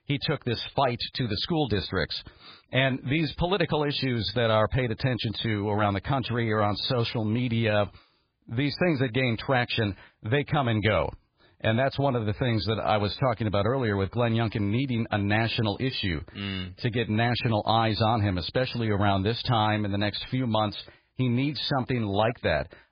He took this fight to the school districts. And these political issues that are paid attention to around the country or on social media, these things that gain traction, they come and go. And that's one of the things that I was talking about earlier with Glenn Youngkin needing a national issue mm. to get national eyes on him, especially around this time in the next few months. He needs something like that.